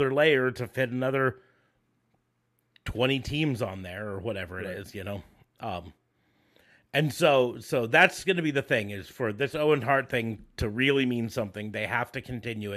layer to fit another. 20 teams on there or whatever it right. is you know um and so so that's gonna be the thing is for this Owen Hart thing to really mean something they have to continue